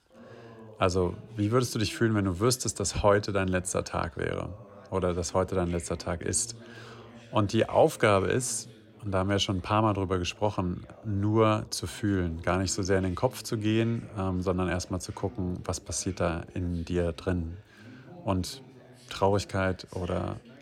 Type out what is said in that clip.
Also, wie würdest du dich fühlen, wenn du wüsstest, dass heute dein letzter Tag wäre? Oder dass heute dein letzter Tag ist? Und die Aufgabe ist, und da haben wir schon ein paar Mal drüber gesprochen, nur zu fühlen, gar nicht so sehr in den Kopf zu gehen, ähm, sondern erstmal zu gucken, was passiert da in dir drin. Und Traurigkeit oder